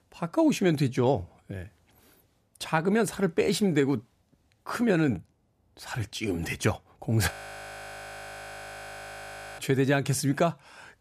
바꿔 오시면 되죠. 예. 작으면 살을 빼시면 되고, 크면은 살을 찌우면 되죠. 032님, 맞춰야 되지 않겠습니까?